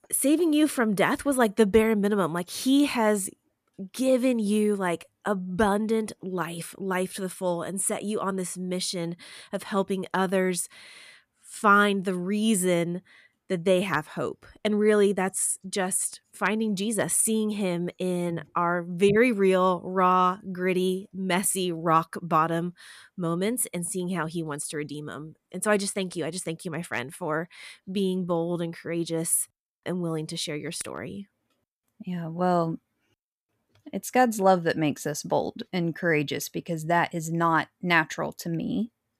saving you from death was like the bare minimum. Like he has given you like abundant life, life to the full, and set you on this mission of helping others find the reason that they have hope. And really, that's just finding Jesus, seeing him in our very real, raw, gritty, messy, rock bottom moments, and seeing how he wants to redeem them. And so I just thank you. I just thank you, my friend, for being bold and courageous and willing to share your story. Yeah, well, it's God's love that makes us bold and courageous because that is not natural to me,